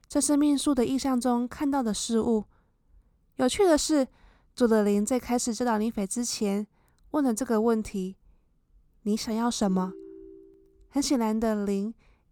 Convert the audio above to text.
在生命树的意象中看到的事物。有趣的是，祖德林在开始知道李斐之前问了这个问题：“你想要什么？”陈启兰的灵